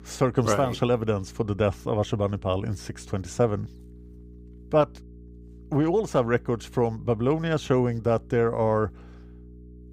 circumstantial right. evidence for the death of Ashurbanipal in 627. But we also have records from Babylonia showing that there are.